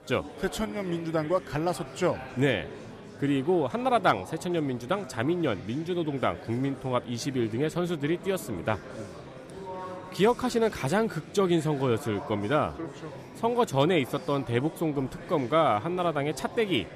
세천년 민주당과 갈라섰죠. 네. 그리고 한나라당, 세천년 민주당, 자민련 민주노동당, 국민통합 21등의 선수들이 뛰었습니다. 음. 기억하시는 가장 극적인 선거였을 겁니다. 그렇죠. 선거 전에 있었던 대북송금 특검과 한나라당의 차대기